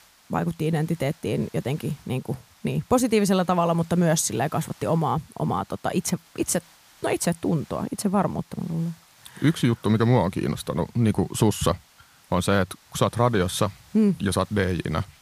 vaikutti identiteettiin jotenkin niin kuin niin, positiivisella tavalla, mutta myös silleen, kasvatti omaa, omaa tota itse, itse, no itse tuntoa, itse varmuutta mä luulen. Yksi juttu, mikä mua on kiinnostanut niin kuin sussa, on se, että kun sä oot radiossa mm. ja sä oot dj sä